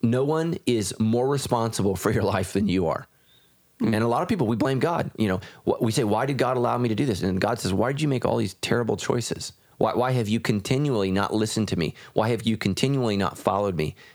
no one is more responsible for your life than you are mm-hmm. and a lot of people we blame god you know we say why did god allow me to do this and god says why did you make all these terrible choices why, why have you continually not listened to me why have you continually not followed me